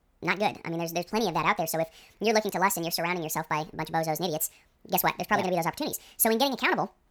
not good I mean there's there's plenty of that out there so if you're looking to lust and you're surrounding yourself by a bunch of bozos and idiots Guess what? There's probably yep. going to be those opportunities. So, in getting accountable,